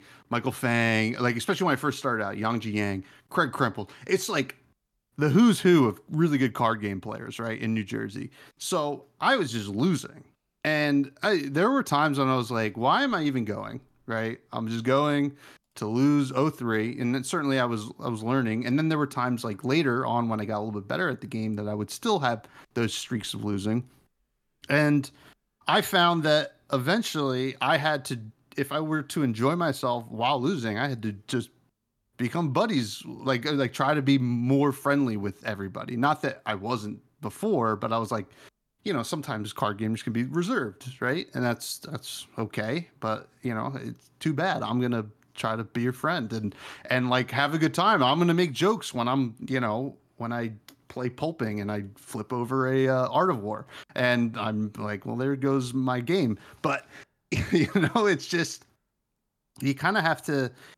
michael fang like especially when i first started out yang ji yang craig krempel it's like the who's who of really good card game players right in New Jersey so I was just losing and I there were times when I was like why am I even going right I'm just going to lose 03 and then certainly I was I was learning and then there were times like later on when I got a little bit better at the game that I would still have those streaks of losing and I found that eventually I had to if I were to enjoy myself while losing I had to just become buddies like like try to be more friendly with everybody not that i wasn't before but i was like you know sometimes card gamers can be reserved right and that's that's okay but you know it's too bad i'm gonna try to be your friend and and like have a good time i'm gonna make jokes when i'm you know when i play pulping and i flip over a uh, art of war and i'm like well there goes my game but you know it's just you kind of have to